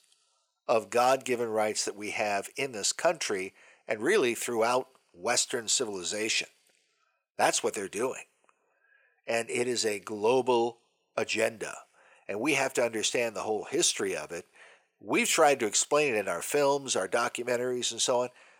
of god-given rights that we have in this country and really throughout western civilization. That's what they're doing. And it is a global agenda. And we have to understand the whole history of it. We've tried to explain it in our films, our documentaries, and so on,